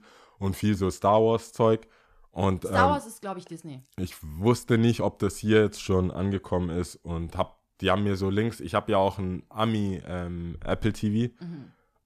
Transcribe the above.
und viel so Star Wars Zeug. Star ähm, Wars ist, glaube ich, Disney. Ich wusste nicht, ob das hier jetzt schon angekommen ist und hab, die haben mir so links. Ich habe ja auch ein Ami ähm, Apple TV mhm.